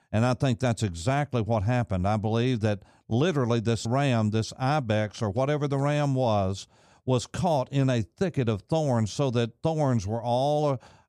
And I think that's exactly what happened. I believe that literally this ram, this ibex, or whatever the ram was, was caught in a thicket of thorns, so that thorns were all